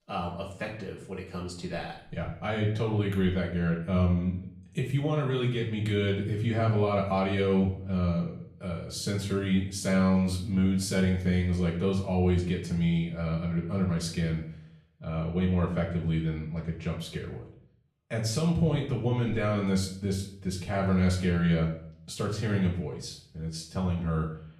um, effective when it comes to that. Yeah, I totally agree with that, Garrett. Um, if you want to really get me good, if you have a lot of audio. Uh, uh, sensory sounds, mood-setting things like those always get to me uh, under under my skin uh, way more effectively than like a jump scare would. At some point, the woman down in this this this cavern-esque area starts hearing a voice, and it's telling her,